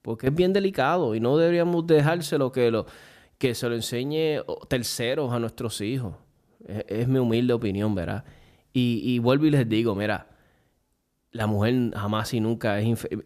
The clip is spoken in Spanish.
Porque es bien delicado y no deberíamos dejárselo que, lo, que se lo enseñe terceros a nuestros hijos. Es, es mi humilde opinión, ¿verdad? Y, y vuelvo y les digo: mira, la mujer jamás y nunca es inf-